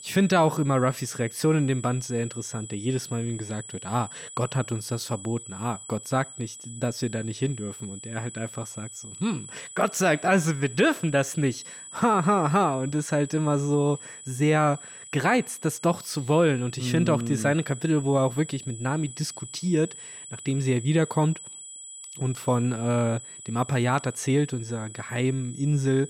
ich finde auch immer Ruffys Reaktion in dem Band sehr interessant, der jedes Mal ihm gesagt wird: Ah, Gott hat uns das verboten. Ah, Gott sagt nicht, dass wir da nicht hin dürfen. Und er halt einfach sagt so: Hm, Gott sagt also, wir dürfen das nicht. Ha, ha, ha. Und ist halt immer so sehr gereizt, das doch zu wollen. Und ich mhm. finde auch seine Kapitel, wo er auch wirklich mit Nami diskutiert, nachdem sie ja wiederkommt. Und von äh, dem Appayat erzählt und dieser geheimen Insel